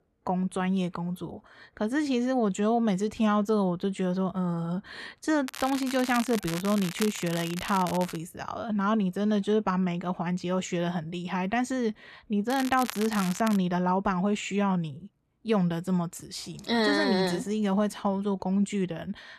工专业工作，可是其实我觉得我每次听到这个，我就觉得说，呃，这东西就像是，比如说你去学了一套 Office 了，然后你真的就是把每个环节都学的很厉害，但是你真的到职场上，你的老板会需要你用的这么仔细就是你只是一个会操作工具的人